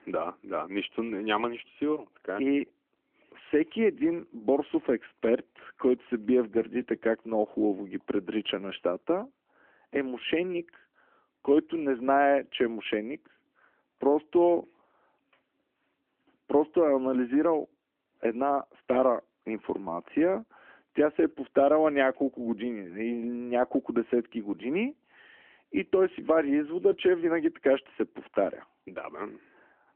да, да. Нищо, няма нищо сигурно. Така е. И всеки един борсов експерт, който се бие в гърдите, как много хубаво ги предрича нещата, е мошенник, който не знае, че е мошенник. Просто, просто е анализирал една стара информация. Тя се е повтаряла няколко години или няколко десетки години, и той си вари извода, че винаги така ще се повтаря. Да, бе.